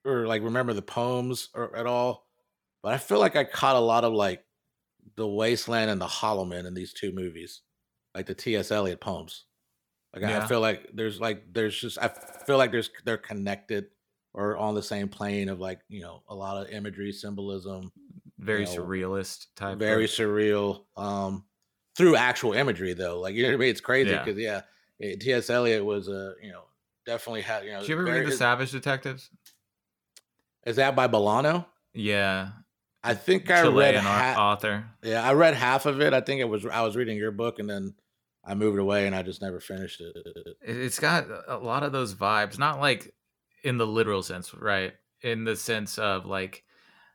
or like remember the poems or at all, but I feel like I caught a lot of like the Wasteland and the Hollow Men in these two movies, like the T.S. Eliot poems. Like, yeah. I feel like there's like there's just I feel like there's they're connected or on the same plane of like you know a lot of imagery symbolism, very you know, surrealist type, very arc. surreal. Um, through actual imagery though, like you know, what I mean? it's crazy because yeah. yeah, T.S. Eliot was a uh, you know definitely had. You know, Do you ever very, read the it, Savage Detectives? Is that by Bolano? Yeah, I think Chilean I read an ha- art- author. Yeah, I read half of it. I think it was I was reading your book and then. I moved away and I just never finished it. It's got a lot of those vibes, not like in the literal sense, right? In the sense of like